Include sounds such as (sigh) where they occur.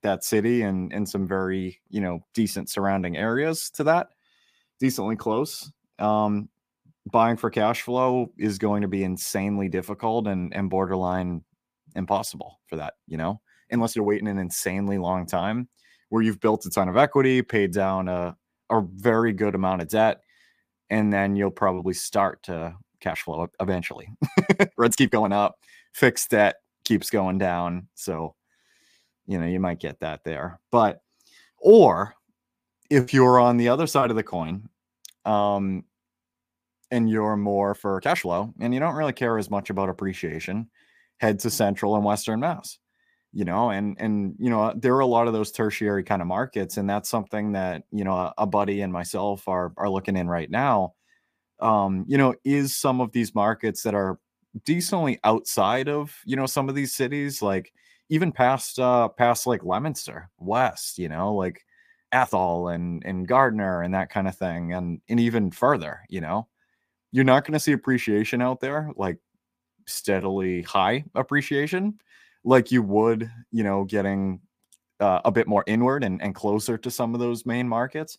that city and in some very you know decent surrounding areas to that decently close um, buying for cash flow is going to be insanely difficult and and borderline impossible for that you know unless you're waiting an insanely long time where you've built a ton of equity paid down a a very good amount of debt, and then you'll probably start to cash flow eventually. (laughs) Reds keep going up, fixed debt keeps going down. So, you know, you might get that there. But or if you're on the other side of the coin um, and you're more for cash flow and you don't really care as much about appreciation, head to Central and Western Mass. You know, and and you know, there are a lot of those tertiary kind of markets, and that's something that you know a, a buddy and myself are are looking in right now. Um, you know, is some of these markets that are decently outside of you know some of these cities, like even past uh past like Leominster West, you know, like Athol and and Gardner and that kind of thing, and and even further. You know, you're not going to see appreciation out there like steadily high appreciation like you would you know getting uh, a bit more inward and, and closer to some of those main markets